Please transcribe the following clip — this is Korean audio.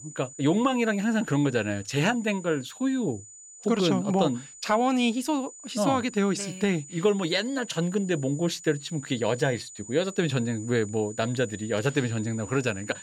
욕망이라는 게 항상 그런 거잖아요. 제한된 걸 소유 그렇죠. 뭐 어떤 자원이 희소, 희소하게 어. 되어 있을 네. 때. 이걸 뭐 옛날 전근대 몽골 시대로 치면 그게 여자일 수도 있고 여자 때문에 전쟁, 왜뭐 남자들이 여자 때문에 전쟁 나고 그러잖아요.